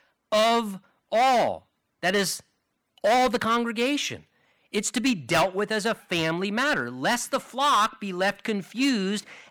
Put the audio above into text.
of all. That is, all the congregation. It's to be dealt with as a family matter. Lest the flock be left confused